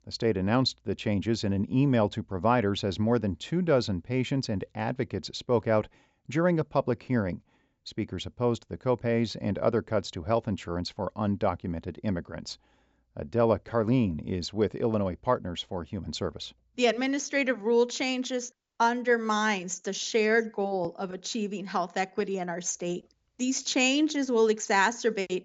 The state announced the changes in an email to providers as more than two dozen patients and advocates spoke out during a public hearing. Speakers opposed the copays and other cuts to health insurance for undocumented immigrants. Adela Carline is with Illinois Partners for Human Service. The administrative rule changes undermines the shared goal of achieving health equity in our state. These changes will exacerbate